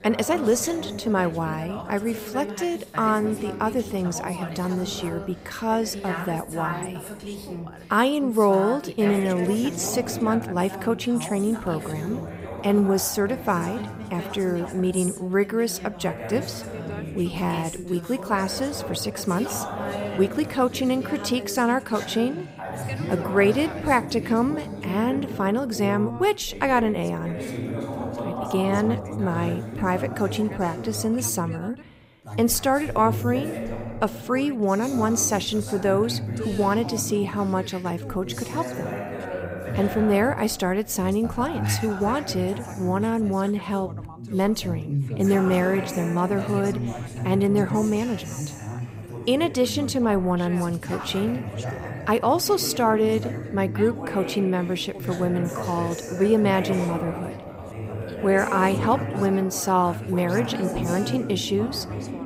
And as I listened to my why, I reflected on the other things I have done this year because of that why. I enrolled in an elite six month life coaching training program and was certified after meeting rigorous objectives. We had weekly classes for six months, weekly coaching and critiques on our coaching, a graded practicum, and final exam, which I got an A on. I began my private coaching practice in the summer and started offering. A free one on one session for those who wanted to see how much a life coach could help them. And from there, I started signing clients who wanted one on one help mentoring in their marriage, their motherhood, and in their home management. In addition to my one on one coaching, I also started my group coaching membership for women called Reimagine Motherhood, where I help women solve marriage and parenting issues